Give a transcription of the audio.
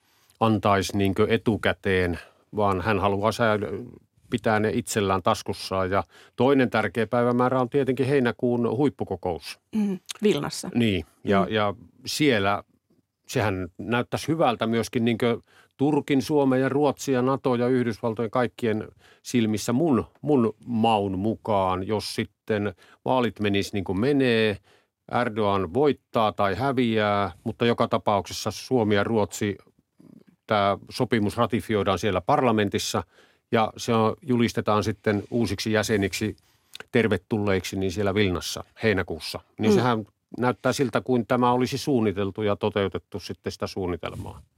antaisi niin etukäteen, vaan hän haluaa pitää ne itsellään taskussaan. Ja toinen tärkeä päivämäärä on tietenkin heinäkuun huippukokous. Mm, Vilnassa. Niin, ja, mm. ja, siellä sehän näyttäisi hyvältä myöskin niin kuin Turkin, Suomen ja Ruotsin ja NATO ja Yhdysvaltojen kaikkien silmissä mun, mun maun mukaan, jos sitten vaalit menis niin kuin menee, Erdogan voittaa tai häviää, mutta joka tapauksessa Suomi ja Ruotsi, tämä sopimus ratifioidaan siellä parlamentissa ja se julistetaan sitten uusiksi jäseniksi tervetulleiksi niin siellä Vilnassa heinäkuussa. Niin mm. sehän näyttää siltä, kuin tämä olisi suunniteltu ja toteutettu sitten sitä suunnitelmaa.